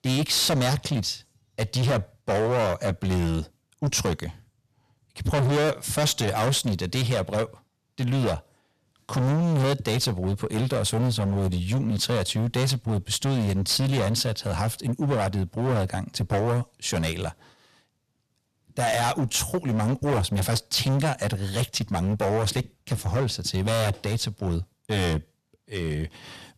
det er ikke så mærkeligt, at de her borgere er blevet utrygge. Jeg kan prøve at høre første afsnit af det her brev. Det lyder, kommunen havde et databrud på ældre- og sundhedsområdet i juni 23. Databrudet bestod i, at en tidligere ansat havde haft en uberettiget brugeradgang til borgerjournaler der er utrolig mange ord, som jeg faktisk tænker, at rigtig mange borgere slet ikke kan forholde sig til. Hvad er databrud? Øh,